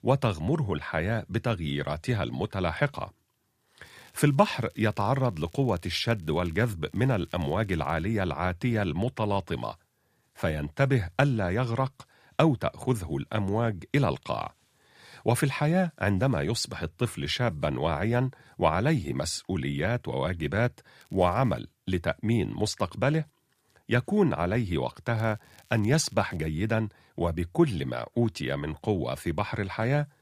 وتغمره الحياه بتغييراتها المتلاحقه في البحر يتعرض لقوه الشد والجذب من الامواج العاليه العاتيه المتلاطمه فينتبه الا يغرق او تاخذه الامواج الى القاع وفي الحياه عندما يصبح الطفل شابا واعيا وعليه مسؤوليات وواجبات وعمل لتامين مستقبله يكون عليه وقتها أن يسبح جيدا وبكل ما أوتي من قوة في بحر الحياة